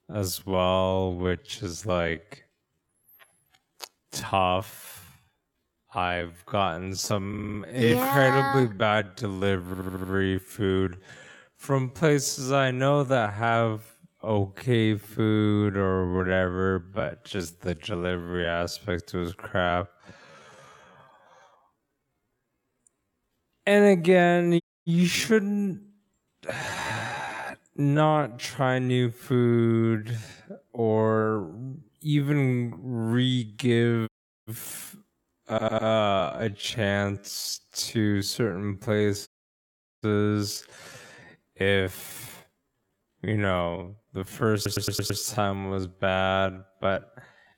as well, which is like tough. I've gotten some yeah. incredibly bad delivery food from places I know that have okay food or whatever, but just the delivery aspect was crap and again, you shouldn't not try new food or even re-give uh, a chance to certain places if, you know, the first time was bad. but